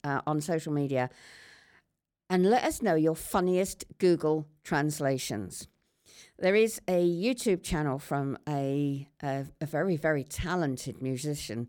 uh, on social media and let us know your funniest Google translations. There is a YouTube channel from a, a a very very talented musician